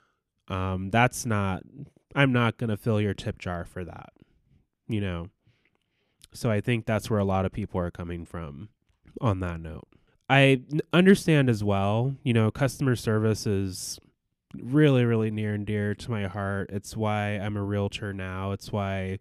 Um, That's not. I'm not going to fill your tip jar for that. You know? So I think that's where a lot of people are coming from on that note. I n- understand as well, you know, customer service is really, really near and dear to my heart. It's why I'm a realtor now. It's why